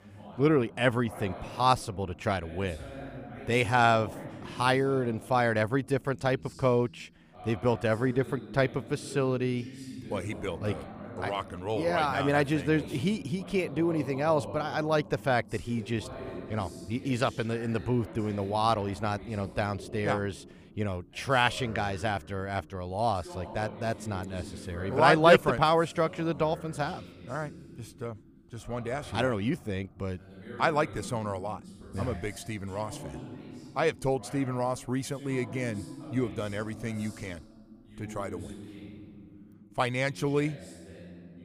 literally everything possible to try to win. They have hired and fired every different type of coach. They've built every different type of facility. Well, he built like a, a rock and I, roll. Yeah, right I now, mean, I, I just there's, he he can't do anything else. But I, I like the fact that he just. You know, he's up in the in the booth doing the waddle. He's not, you know, downstairs, yeah. you know, trashing guys after after a loss like that. That's not necessary. But I like different... the power structure the Dolphins have. All right, just uh, just wanted to ask you. I that. don't know what you think, but I like this owner a lot. Yeah. I'm a big Stephen Ross fan. I have told Stephen Ross recently again, you have done everything you can to try to win. Financially,